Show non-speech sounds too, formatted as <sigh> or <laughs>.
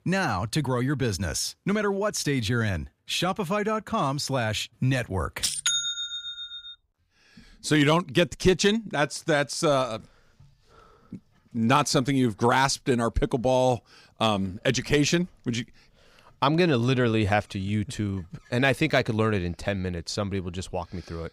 now to grow your business, no matter what stage you're in. Shopify.com/network. So you don't get the kitchen. That's that's uh, not something you've grasped in our pickleball um, education. Would you? I am going to literally have to YouTube, <laughs> and I think I could learn it in ten minutes. Somebody will just walk me through it.